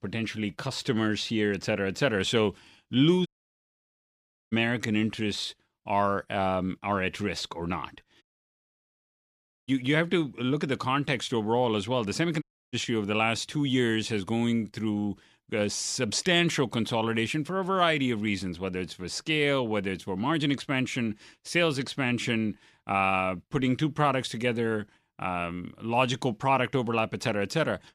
potentially customers here, et cetera, et cetera. So, loosely American interests are, um, are at risk or not. you, you have to look at the context overall as well. The semiconductor industry over the last two years has going through a substantial consolidation for a variety of reasons, whether it's for scale, whether it's for margin expansion, sales expansion, uh, putting two products together, um, logical product overlap, et cetera, et cetera.